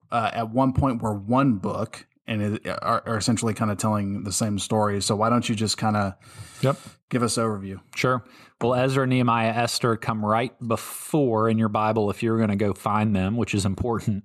uh, at one point, we're one book and it, are, are essentially kind of telling the same story. So why don't you just kind of yep. give us overview? Sure. Well, Ezra, Nehemiah, Esther come right before in your Bible. If you're going to go find them, which is important,